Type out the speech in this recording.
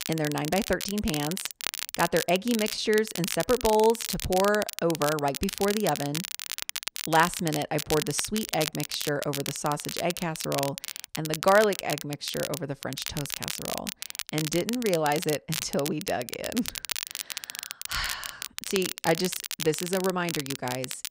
in their 9 by 13 pans. Got their eggy mixtures in separate bowls to pour over right before the oven. Last minute, I poured the sweet egg mixture over the sausage egg casserole and the garlic egg mixture over the French toast casserole and didn't realize it until we dug in. See, I just, this is a reminder, you guys,